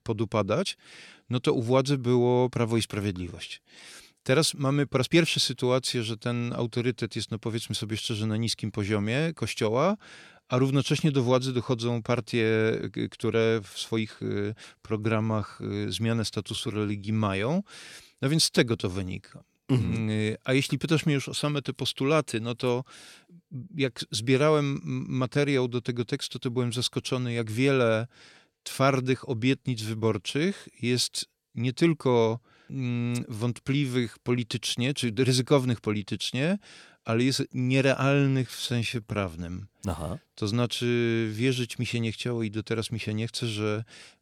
podupadać, no to u władzy było prawo i sprawiedliwość. Teraz mamy po raz pierwszy sytuację, że ten autorytet jest, no powiedzmy sobie szczerze, na niskim poziomie Kościoła. A równocześnie do władzy dochodzą partie, które w swoich programach zmianę statusu religii mają. No więc z tego to wynika. Mm-hmm. A jeśli pytasz mnie już o same te postulaty, no to jak zbierałem materiał do tego tekstu, to byłem zaskoczony, jak wiele twardych obietnic wyborczych jest nie tylko wątpliwych politycznie, czy ryzykownych politycznie, ale jest nierealnych w sensie prawnym. Aha. To znaczy, wierzyć mi się nie chciało i do teraz mi się nie chce, że,